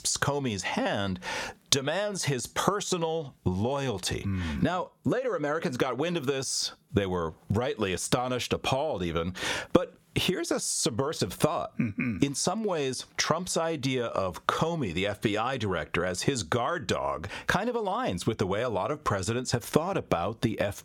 Comey's hand, demands his personal loyalty. Mm. Now, later Americans got wind of this. They were rightly astonished, appalled even. But Here's a subversive thought. Mm-hmm. In some ways, Trump's idea of Comey, the FBI director, as his guard dog kind of aligns with the way a lot of presidents have thought about the